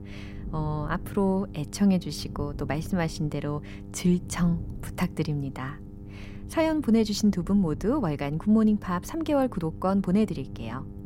어, 앞으로 애청해 주시고 또 말씀하신 대로 질청 부탁드립니다. 사연 보내주신 두분 모두 월간 굿모닝팝 3개월 구독권 보내드릴게요.